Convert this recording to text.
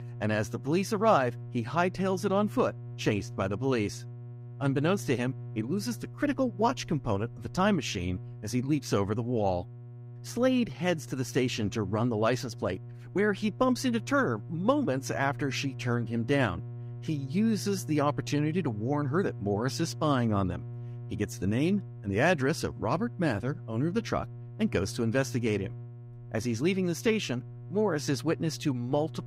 and as the police arrive, he hightails it on foot, chased by the police. Unbeknownst to him, he loses the critical watch component of the time machine as he leaps over the wall. Slade heads to the station to run the license plate, where he bumps into Turner moments after she turned him down. He uses the opportunity to warn her that Morris is spying on them. He gets the name and the address of Robert Mather, owner of the truck, and goes to investigate him. As he's leaving the station, Morris is witness to